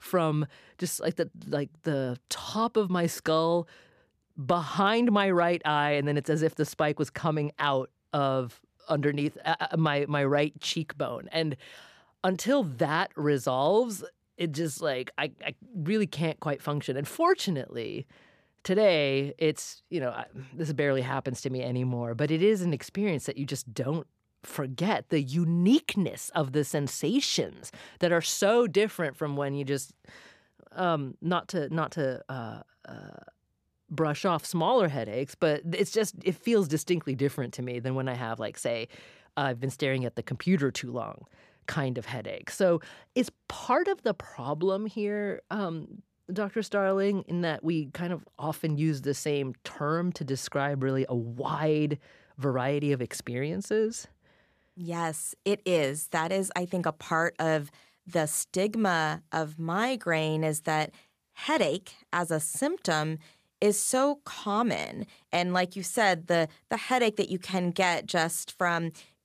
from just like the like the top of my skull behind my right eye and then it's as if the spike was coming out of underneath my my right cheekbone and until that resolves it just like i i really can't quite function and fortunately today it's you know I, this barely happens to me anymore but it is an experience that you just don't forget the uniqueness of the sensations that are so different from when you just um not to not to uh, uh Brush off smaller headaches, but it's just, it feels distinctly different to me than when I have, like, say, uh, I've been staring at the computer too long kind of headache. So it's part of the problem here, um, Dr. Starling, in that we kind of often use the same term to describe really a wide variety of experiences. Yes, it is. That is, I think, a part of the stigma of migraine is that headache as a symptom is so common and like you said the the headache that you can get just from